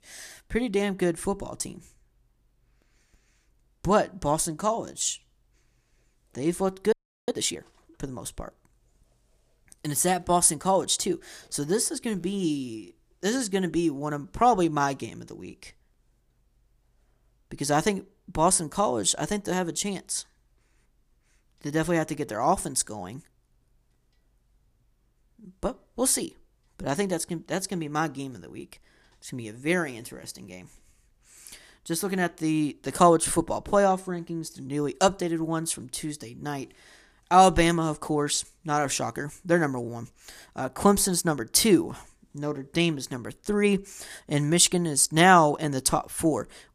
pretty damn good football team. But Boston College. They've looked good this year, for the most part. And it's at Boston College too. So this is gonna be this is gonna be one of probably my game of the week. Because I think Boston College, I think they'll have a chance. They definitely have to get their offense going. But we'll see. But I think that's gonna, that's gonna be my game of the week. It's gonna be a very interesting game. Just looking at the, the college football playoff rankings, the newly updated ones from Tuesday night. Alabama, of course, not a shocker. They're number one. Uh, Clemson's number two. Notre Dame is number three. And Michigan is now in the top four,